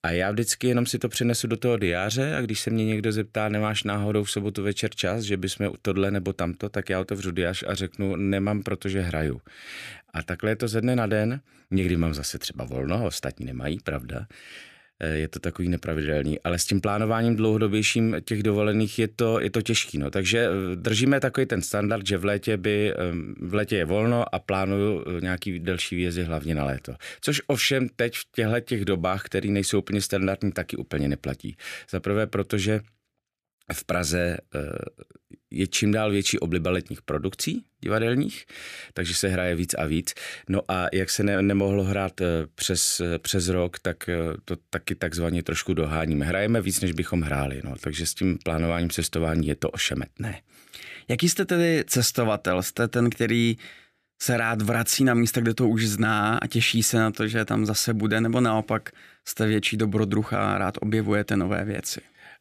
A já vždycky jenom si to přenesu do toho diáře a když se mě někdo zeptá, nemáš náhodou v sobotu večer čas, že bychom u tohle nebo tamto, tak já otevřu diář a řeknu, nemám, protože hraju. A takhle je to ze dne na den. Někdy mám zase třeba volno, ostatní nemají, pravda je to takový nepravidelný. Ale s tím plánováním dlouhodobějším těch dovolených je to, je to těžký. No. Takže držíme takový ten standard, že v létě, by, v létě je volno a plánuju nějaký další výjezdy hlavně na léto. Což ovšem teď v těchto těch dobách, které nejsou úplně standardní, taky úplně neplatí. Zaprvé protože v Praze je čím dál větší obliba letních produkcí divadelních, takže se hraje víc a víc. No a jak se ne, nemohlo hrát přes, přes rok, tak to taky takzvaně trošku doháníme. Hrajeme víc, než bychom hráli, no. takže s tím plánováním cestování je to ošemetné. Jaký jste tedy cestovatel? Jste ten, který se rád vrací na místa, kde to už zná a těší se na to, že tam zase bude? Nebo naopak jste větší dobrodruh a rád objevujete nové věci?